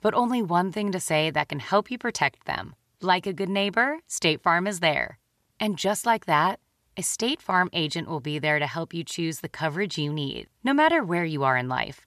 but only one thing to say that can help you protect them. Like a good neighbor, State Farm is there. And just like that, a State Farm agent will be there to help you choose the coverage you need, no matter where you are in life.